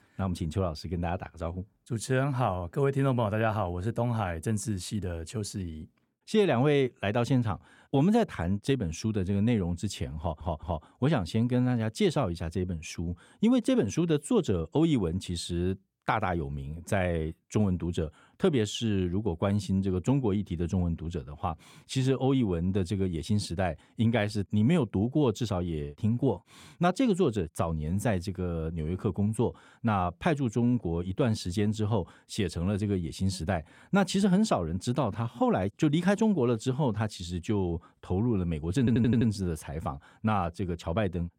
，那我们请邱老师跟大家打个招呼。主持人好，各位听众朋友，大家好，我是东海政治系的邱世仪，谢谢两位来到现场。我们在谈这本书的这个内容之前，哈，我想先跟大家介绍一下这本书，因为这本书的作者欧义文其实大大有名，在中文读者。特别是如果关心这个中国议题的中文读者的话，其实欧一文的这个《野心时代》应该是你没有读过，至少也听过。那这个作者早年在这个《纽约客》工作，那派驻中国一段时间之后，写成了这个《野心时代》。那其实很少人知道，他后来就离开中国了之后，他其实就投入了美国政治的采访。那这个乔拜登